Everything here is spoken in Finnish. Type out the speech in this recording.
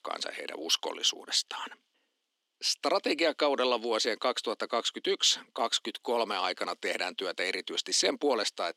heidän uskollisuudestaan. Strategiakaudella vuosien 2021-2023 aikana tehdään työtä erityisesti sen puolesta,